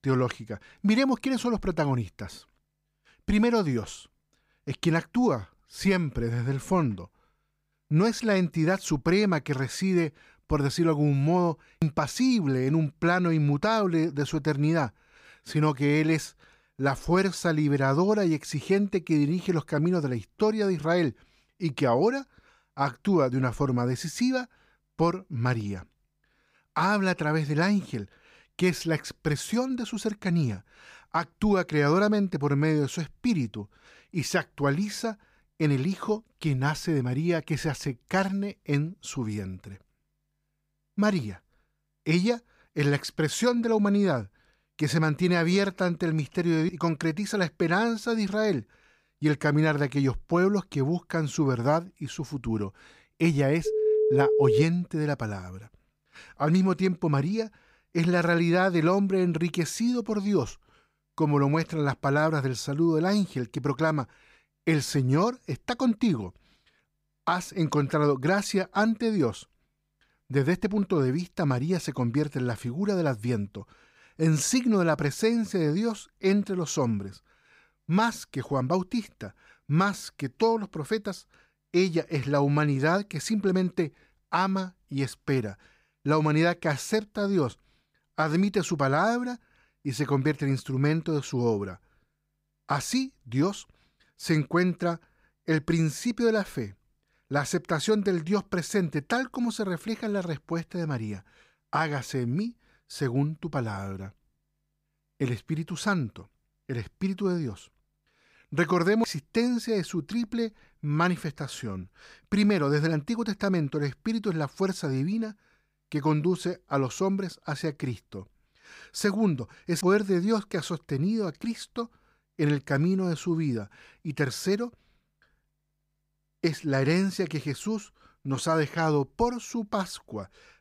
Teológica. Miremos quiénes son los protagonistas. Primero, Dios, es quien actúa siempre desde el fondo. No es la entidad suprema que reside, por decirlo de algún modo, impasible en un plano inmutable de su eternidad, sino que Él es la fuerza liberadora y exigente que dirige los caminos de la historia de Israel y que ahora actúa de una forma decisiva por María. Habla a través del ángel que es la expresión de su cercanía, actúa creadoramente por medio de su espíritu y se actualiza en el hijo que nace de María, que se hace carne en su vientre. María. Ella es la expresión de la humanidad, que se mantiene abierta ante el misterio de Dios y concretiza la esperanza de Israel y el caminar de aquellos pueblos que buscan su verdad y su futuro. Ella es la oyente de la palabra. Al mismo tiempo, María... Es la realidad del hombre enriquecido por Dios, como lo muestran las palabras del saludo del ángel que proclama, El Señor está contigo. Has encontrado gracia ante Dios. Desde este punto de vista, María se convierte en la figura del adviento, en signo de la presencia de Dios entre los hombres. Más que Juan Bautista, más que todos los profetas, ella es la humanidad que simplemente ama y espera, la humanidad que acepta a Dios. Admite su palabra y se convierte en instrumento de su obra. Así, Dios, se encuentra el principio de la fe, la aceptación del Dios presente, tal como se refleja en la respuesta de María. Hágase en mí según tu palabra. El Espíritu Santo, el Espíritu de Dios. Recordemos la existencia de su triple manifestación. Primero, desde el Antiguo Testamento, el Espíritu es la fuerza divina que conduce a los hombres hacia Cristo. Segundo, es el poder de Dios que ha sostenido a Cristo en el camino de su vida. Y tercero, es la herencia que Jesús nos ha dejado por su Pascua,